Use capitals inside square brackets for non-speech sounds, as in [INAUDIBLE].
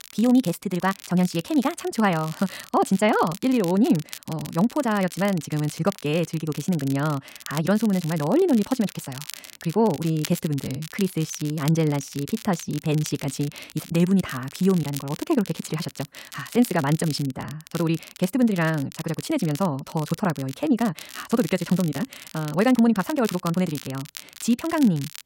비오미 게스트들과 정현 씨의 케미가 참 좋아요. [LAUGHS] 어 진짜요? 115호님 어, 영포자였지만 지금은 즐겁게 즐기고 계시는군요. 아 이런 소문은 정말 널리 널리 퍼지면 좋겠어요. 그리고 우리 게스트분들 크리스 씨, 안젤라 씨, 피터 씨, 벤 씨까지 이네 분이 다 귀요미라는 걸 어떻게 그렇게 캐치를 하셨죠? 아, 센스가 만점이십니다. 저도 우리 게스트분들이랑 자꾸자꾸 친해지면서 더 좋더라고요. 이 케미가 아, 저도 느껴질 정도입니다. 아, 월간 굿모닝 밥 3개월 구독권 보내드릴게요. 지평강님